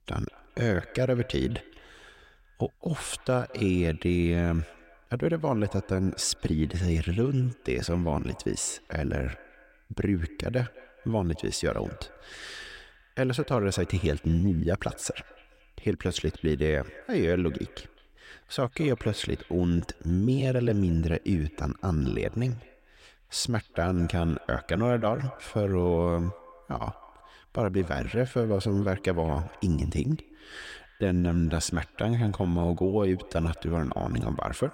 ökar över tid. Och ofta är det, ja, är det vanligt att den sprider sig runt det som vanligtvis, eller brukade vanligtvis, göra ont. Eller så tar det sig till helt nya platser. Helt plötsligt blir det, jag, logik? Saker gör plötsligt ont mer eller mindre utan anledning. Smärtan kan öka några dagar för att ja, bara bli värre för vad som verkar vara ingenting. Den nämnda smärtan kan komma och gå utan att du har en aning om varför.